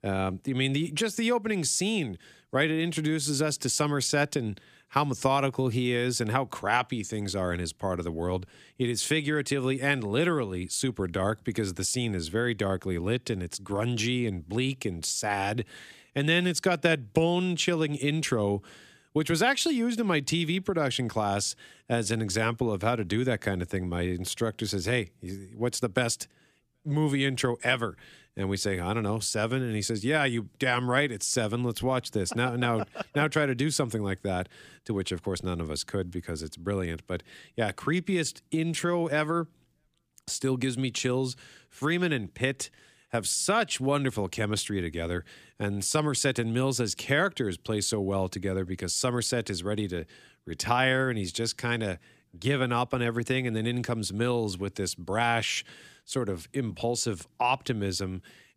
um, I mean, the, just the opening scene, right? It introduces us to Somerset and how methodical he is and how crappy things are in his part of the world. It is figuratively and literally super dark because the scene is very darkly lit and it's grungy and bleak and sad. And then it's got that bone chilling intro, which was actually used in my TV production class as an example of how to do that kind of thing. My instructor says, hey, what's the best. Movie intro ever. And we say, I don't know, seven. And he says, Yeah, you damn right, it's seven. Let's watch this. Now, now, now try to do something like that, to which, of course, none of us could because it's brilliant. But yeah, creepiest intro ever still gives me chills. Freeman and Pitt have such wonderful chemistry together. And Somerset and Mills as characters play so well together because Somerset is ready to retire and he's just kind of given up on everything and then in comes mills with this brash sort of impulsive optimism